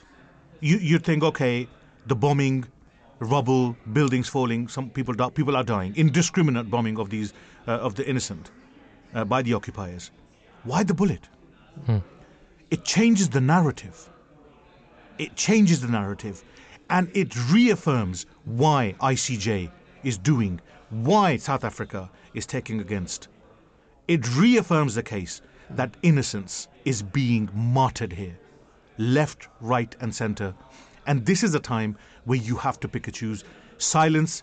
you'd you think, okay, the bombing, rubble, buildings falling, some people die, people are dying, indiscriminate bombing of, these, uh, of the innocent uh, by the occupiers. Why the bullet? Hmm. It changes the narrative. It changes the narrative, and it reaffirms why ICJ is doing, why South Africa is taking against. It reaffirms the case that innocence is being martyred here, left, right, and centre. And this is a time where you have to pick a choose. Silence